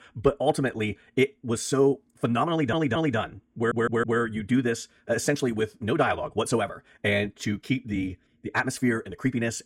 but ultimately it was so phenomenally done where you do this essentially with no dialogue whatsoever and to keep the the atmosphere and the creepiness